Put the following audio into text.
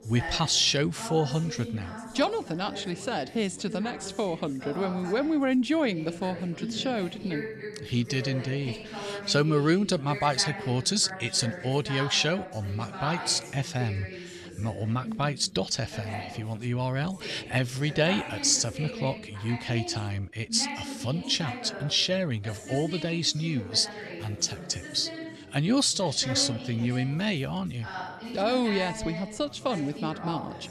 We're past show 400 now. Jonathan actually said, Here's to the next 400 when we, when we were enjoying the 400th show, didn't he? He did indeed. So, Marooned at MacBytes headquarters, it's an audio show on MacBytes FM, or MacBytes.fm if you want the URL, every day at seven o'clock UK time. It's a fun chat and sharing of all the day's news and tech tips. And you're starting something new in May, aren't you? Oh, yes. We had such fun with Mad March.